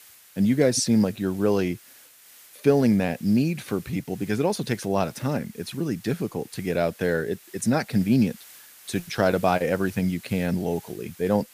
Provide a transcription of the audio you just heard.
and you guys seem like you're really filling that need for people because it also takes a lot of time it's really difficult to get out there it, it's not convenient to try to buy everything you can locally. They